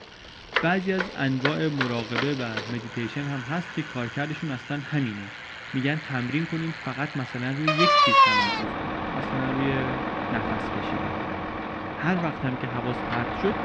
بعضی از انواع مراقبه و مدیتیشن هم هست که کارکردشون اصلا همینه میگن تمرین کنین فقط مثلا روی یک چیز تمرکز کنید مثلا روی نفس کشیدن هر وقت هم که حواس پرت شد